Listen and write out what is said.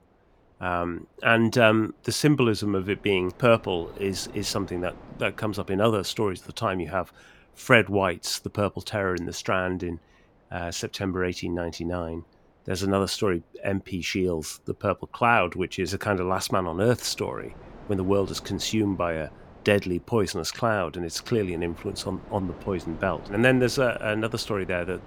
and um, the symbolism of it being purple is is something that that comes up in other stories of the time. You have Fred White's "The Purple Terror" in the Strand in uh, September eighteen ninety nine. There's another story, M.P. Shields, The Purple Cloud, which is a kind of last man on earth story when the world is consumed by a deadly poisonous cloud, and it's clearly an influence on, on the poison belt. And then there's a, another story there, The,